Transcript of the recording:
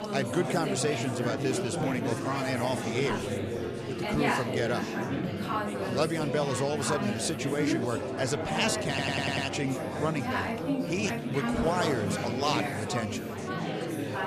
I had good conversations about this this morning, both on and off the air, with the crew from Get Up. That Le'Veon Bell is all of a sudden in a situation where, as a pass-catching running back, he requires a lot of attention.